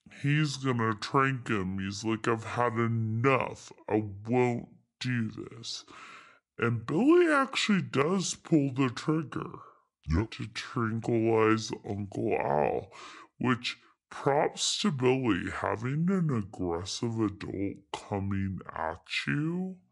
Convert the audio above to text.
He's gonna trank him. He's like, I've had enough. I won't do this. And Billy actually does pull the trigger. Yep. To tranquilize Uncle Al, which props to Billy, having an aggressive adult coming at you